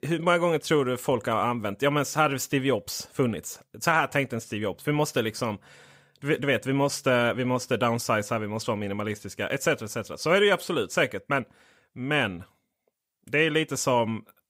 hur många gånger tror du folk har använt, ja men så här hade Steve Jobs funnits. Så här tänkte en Steve Jobs. Vi måste liksom, du vet, vi måste, vi måste downsize här, vi måste vara minimalistiska. etc, etc. Så är det ju absolut, säkert. Men, men, det är lite som,